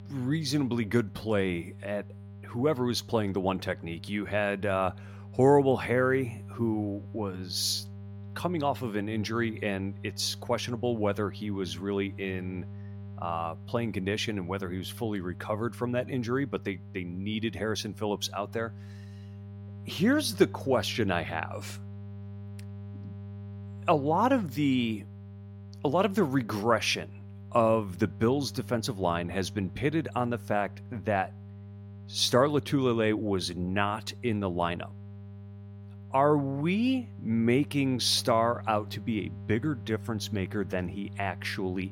reasonably good play at whoever was playing the one technique you had uh horrible harry who was coming off of an injury and it's questionable whether he was really in uh playing condition and whether he was fully recovered from that injury but they they needed Harrison Phillips out there here's the question i have a lot of the a lot of the regression of the bills defensive line has been pitted on the fact that Star Latulele was not in the lineup. Are we making Star out to be a bigger difference maker than he actually